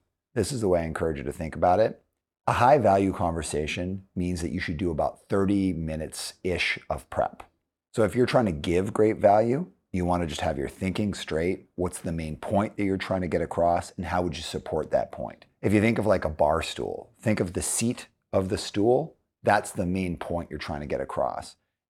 this is the way I encourage you to think about it. A high value conversation means that you should do about 30 minutes ish of prep. So if you're trying to give great value, you want to just have your thinking straight. What's the main point that you're trying to get across, and how would you support that point? If you think of like a bar stool, think of the seat of the stool. That's the main point you're trying to get across.